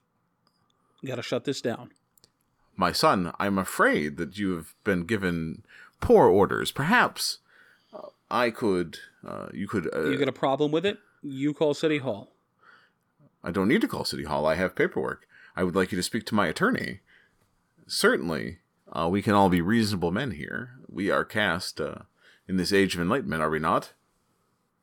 gotta shut this down my son i'm afraid that you've been given poor orders perhaps uh, i could uh, you could. Uh, you get a problem with it you call city hall i don't need to call city hall i have paperwork i would like you to speak to my attorney certainly uh, we can all be reasonable men here we are cast uh, in this age of enlightenment are we not